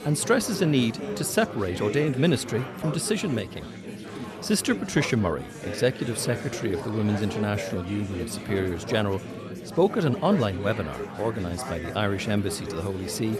and stresses a need to separate ordained ministry from decision making. Sister Patricia Murray, Executive Secretary of the Women's International Union of Superiors General, Spoke at an online webinar organised by the Irish Embassy to the Holy See